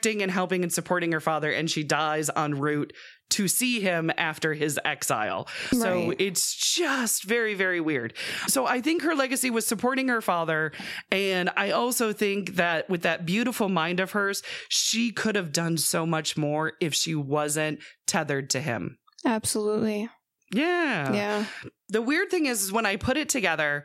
and helping and supporting her father, and she dies en route to see him after his exile. Right. So it's just very, very weird. So I think her legacy was supporting her father. And I also think that with that beautiful mind of hers, she could have done so much more if she wasn't tethered to him. Absolutely. Yeah. Yeah. The weird thing is, is, when I put it together,